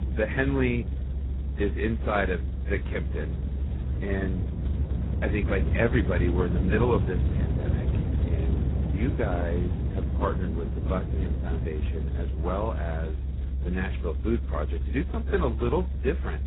the Henley is inside of the Kempton and I think, like everybody, we're in the middle of this pandemic, and you guys have partnered with the Buckingham Foundation as well as the Nashville Food Project to do something a little different.